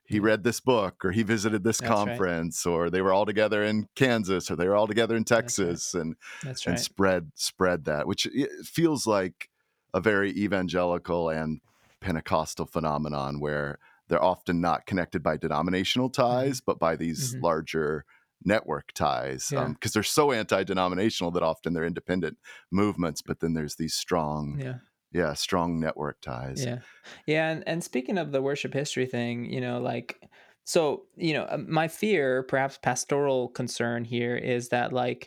he read this book, or he visited this That's conference, right. or they were all together in Kansas, or they were all together in Texas, right. and, right. and spread spread that, which feels like a very evangelical and Pentecostal phenomenon where they're often not connected by denominational ties, but by these mm-hmm. larger network ties, because yeah. um, they're so anti denominational that often they're independent movements, but then there's these strong. Yeah yeah strong network ties yeah yeah and, and speaking of the worship history thing you know like so you know my fear perhaps pastoral concern here is that like